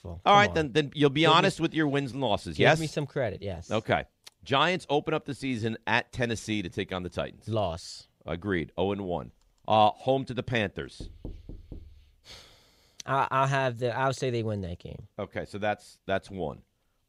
All Come right, on. then then you'll be He'll honest be, with your wins and losses. Yes. Give me some credit, yes. Okay. Giants open up the season at Tennessee to take on the Titans. Loss. Agreed. 0 and 1. Uh, home to the Panthers i'll have the i'll say they win that game okay so that's that's one